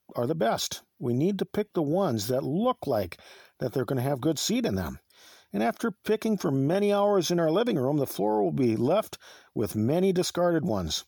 are the best we need to pick the ones that look like that they're going to have good seed in them and after picking for many hours in our living room the floor will be left with many discarded ones